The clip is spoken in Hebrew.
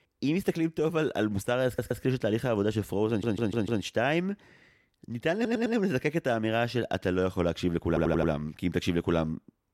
אם מסתכלים טוב על, על מוסר ההשכיל של תהליך העבודה של פרוזן 2, ניתן להם לזקק את האמירה של אתה לא יכול להקשיב לכולם, כי אם תקשיב לכולם,